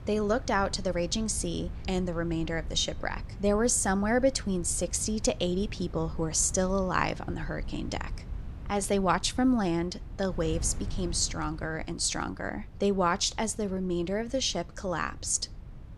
They looked out to the raging sea and the remainder of the shipwreck. There were somewhere between 60 to 80 people who were still alive on the hurricane deck. As they watched from land, the waves became stronger and stronger. They watched as the remainder of the ship collapsed,